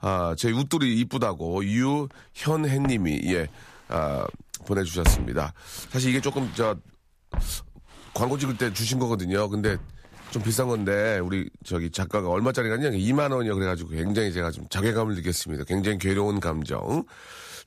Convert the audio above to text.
아, 제 웃돌이 이쁘다고, 유현혜 님이, 예, 아, 보내주셨습니다. 사실 이게 조금, 저, 광고 찍을 때 주신 거거든요. 근데, 좀 비싼 건데 우리 저기 작가가 얼마짜리라냐? 2만 원이요. 그래 가지고 굉장히 제가 좀 자괴감을 느꼈습니다. 굉장히 괴로운 감정.